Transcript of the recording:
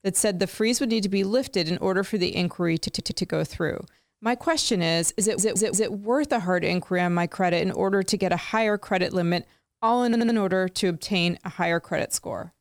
that said the freeze would need to be lifted in order for the inquiry to go through. my question is, is it worth a hard inquiry on my credit in order to get a higher credit limit all in order to obtain a higher credit score?